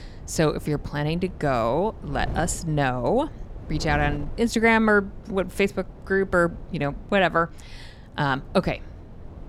So if you're planning to go, let us know. Reach out on Instagram or what Facebook group or you know whatever. Um, okay,